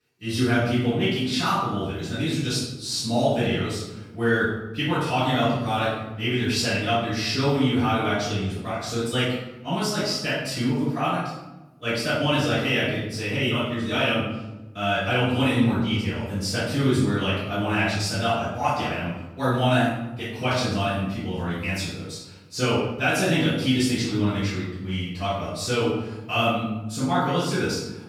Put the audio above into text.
is you have people making shoppable videos. Now these are just small videos where people are talking about the product. Maybe they're setting it up, they're showing you how to actually use the product. So it's like almost like step two of a product. Like step one is like, hey, I could say, hey, you know what, here's the item. Uh, i don't go into any more detail and step two is where like i want to actually set it up i bought the item or i want to get questions on it and people have already answered those so that's i think a key distinction we want to make sure we, we talk about so um, so marco let's do this